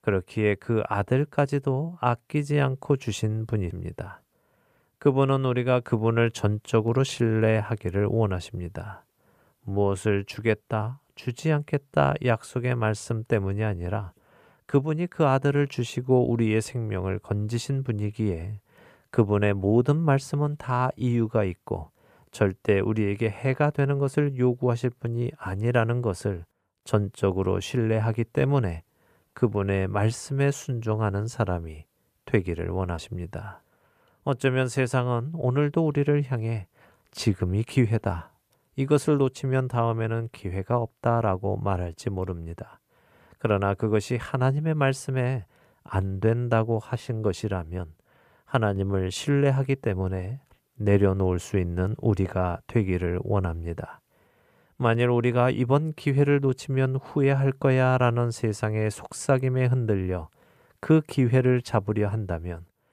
그렇기에 그 아들까지도 아끼지 않고 주신 분입니다. 그분은 우리가 그분을 전적으로 신뢰하기를 원하십니다. 무엇을 주겠다, 주지 않겠다 약속의 말씀 때문이 아니라 그분이 그 아들을 주시고 우리의 생명을 건지신 분이기에 그분의 모든 말씀은 다 이유가 있고 절대 우리에게 해가 되는 것을 요구하실 분이 아니라는 것을 전적으로 신뢰하기 때문에 그분의 말씀에 순종하는 사람이 되기를 원하십니다. 어쩌면 세상은 오늘도 우리를 향해 지금이 기회다. 이것을 놓치면 다음에는 기회가 없다. 라고 말할지 모릅니다. 그러나 그것이 하나님의 말씀에 안 된다고 하신 것이라면 하나님을 신뢰하기 때문에 내려놓을 수 있는 우리가 되기를 원합니다. 만일 우리가 이번 기회를 놓치면 후회할 거야 라는 세상의 속삭임에 흔들려 그 기회를 잡으려 한다면